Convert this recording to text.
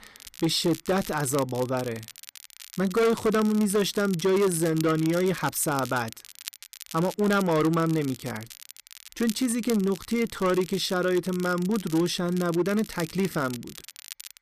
به شدت عذاب آوره. من گاهی خودم رو میذاشتم جای زندانی های حبس عبد. اما اونم آرومم نمیکرد. چون چیزی که نقطه تاریک شرایط من بود روشن نبودن تکلیفم بود.